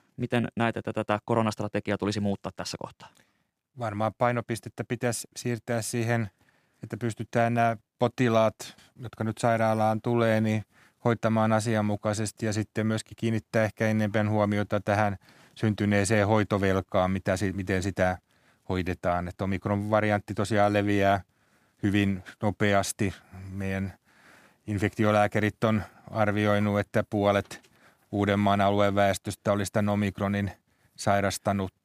miten näet, että tätä koronastrategiaa tulisi muuttaa tässä kohtaa? varmaan painopistettä pitäisi siirtää siihen, että pystytään nämä potilaat, jotka nyt sairaalaan tulee, niin hoitamaan asianmukaisesti ja sitten myöskin kiinnittää ehkä enemmän huomiota tähän syntyneeseen hoitovelkaan, mitä, miten sitä hoidetaan. Että variantti tosiaan leviää hyvin nopeasti. Meidän infektiolääkärit on arvioinut, että puolet Uudenmaan alueen väestöstä olisi tämän omikronin sairastanut